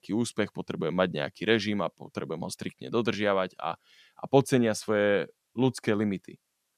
úspech, potrebujem mať nejaký režim a potrebujem ho striktne dodržiavať a, a, podcenia svoje ľudské limity.